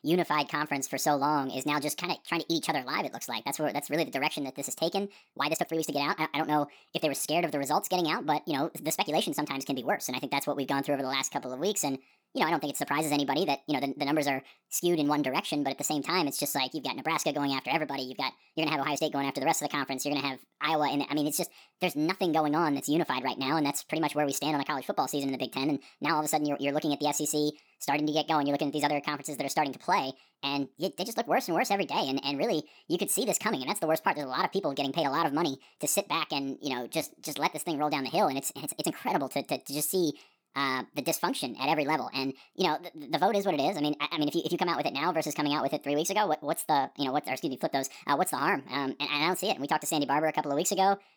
unified conference for so long, is now just kind of trying to eat each other alive. It looks like that's where that's really the direction that this has taken. Why this took three weeks to get out? I don't know if they were scared of the results getting out, but you know the speculation sometimes can be worse, and I think that's what we've gone through over the last couple of weeks. And you know I don't think it surprises anybody that you know the the numbers are skewed in one direction, but at the same time it's just like you've got Nebraska going after everybody, you've got you're going to have Ohio State going after the rest of the conference, you're going to have Iowa in the. I mean it's just. There's nothing going on that's unified right now, and that's pretty much where we stand on a college football season in the Big Ten. And now all of a sudden, you're you're looking at the SEC starting to get going. You're looking at these other conferences that are starting to play, and you, they just look worse and worse every day. And and really, you could see this coming. And that's the worst part. There's a lot of people getting paid a lot of money to sit back and you know just, just let this thing roll down the hill. And it's and it's it's incredible to to, to just see. Uh, the dysfunction at every level and you know the, the vote is what it is I mean I, I mean if you if you come out with it now versus coming out with it three weeks ago what what's the you know what or excuse me flip those uh, what's the harm um, and, and I don't see it and we talked to Sandy Barber a couple of weeks ago